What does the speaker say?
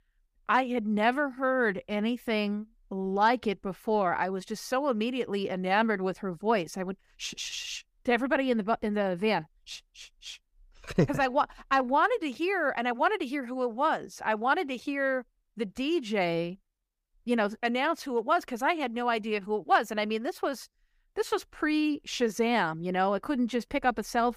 i had never heard anything like it before i was just so immediately enamored with her voice i would shh, shh, shh. to everybody in the in the van shh shh because shh. I, wa- I wanted to hear and i wanted to hear who it was i wanted to hear the dj you know announce who it was because i had no idea who it was and i mean this was this was pre Shazam, you know. I couldn't just pick up a cell